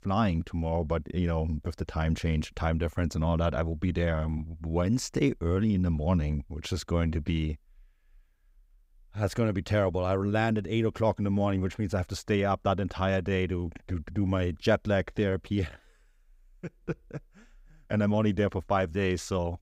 tomorrow but you know with the time change time difference and all that I will be there on Wednesday early in the morning which is going to be that's gonna be terrible I landed at eight o'clock in the morning which means I have to stay up that entire day to, to do my jet lag therapy and I'm only there for five days so